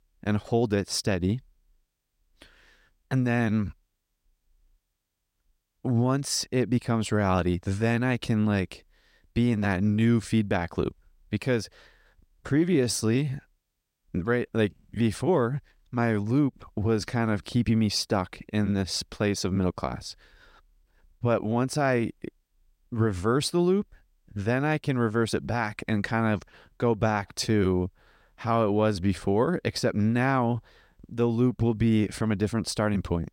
and hold it steady. And then once it becomes reality, then I can like be in that new feedback loop. Because previously, right, like before, my loop was kind of keeping me stuck in this place of middle class. But once I reverse the loop, then I can reverse it back and kind of go back to how it was before, except now the loop will be from a different starting point.